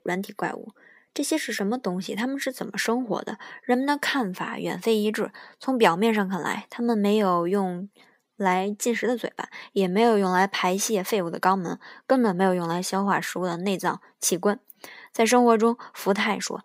软体怪物。这些是什么东西？他们是怎么生活的？人们的看法远非一致。从表面上看来，他们没有用来进食的嘴巴，也没有用来排泄废物的肛门，根本没有用来消化食物的内脏器官。在生活中，福泰说